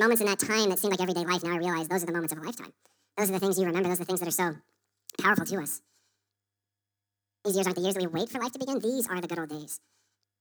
moments in that time that seemed like everyday life, now I realize those are the moments of a lifetime. Those are the things you remember. Those are the things that are so powerful to us. These years aren't the years that we wait for life to begin. These are the good old days.